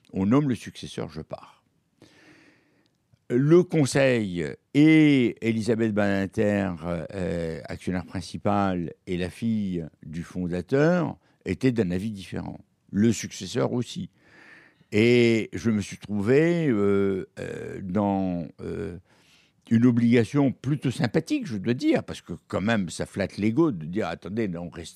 On nomme le successeur, je pars. Le conseil et Elisabeth Ballinter, euh, actionnaire principal, et la fille du fondateur, étaient d'un avis différent. Le successeur aussi. Et je me suis trouvé euh, euh, dans euh, une obligation plutôt sympathique, je dois dire, parce que quand même, ça flatte l'ego de dire attendez, non,